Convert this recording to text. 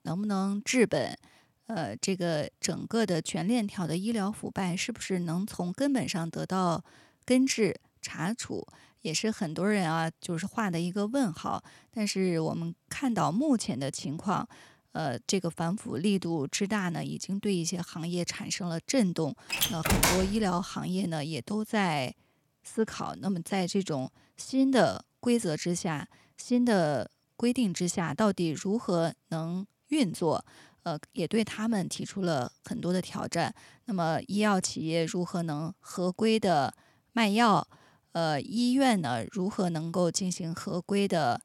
能不能治本？呃，这个整个的全链条的医疗腐败是不是能从根本上得到？根治查处也是很多人啊，就是画的一个问号。但是我们看到目前的情况，呃，这个反腐力度之大呢，已经对一些行业产生了震动。那很多医疗行业呢，也都在思考：，那么在这种新的规则之下、新的规定之下，到底如何能运作？呃，也对他们提出了很多的挑战。那么，医药企业如何能合规的？卖药，呃，医院呢如何能够进行合规的